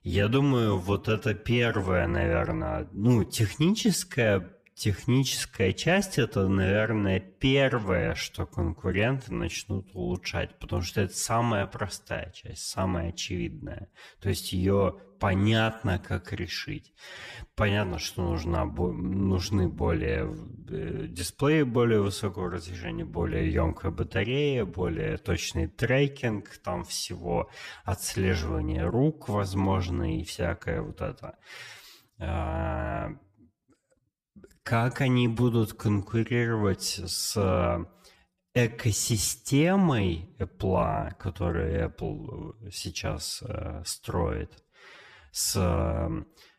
Я думаю, вот это первая, наверное. Ну, техническая, техническая часть это, наверное, первое, что конкуренты начнут улучшать, потому что это самая простая часть, самая очевидная. То есть ее понятно, как решить. Понятно, что нужна, нужны более дисплеи, более высокого разрешения, более емкая батарея, более точный трекинг, там всего отслеживание рук, возможно, и всякое вот это. Uh, как они будут конкурировать с экосистемой Apple, которую Apple сейчас э, строит, с, э,